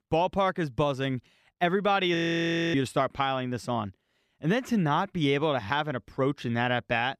Ballpark is buzzing. Everybody is you to start piling this on. And then to not be able to have an approach in that at bat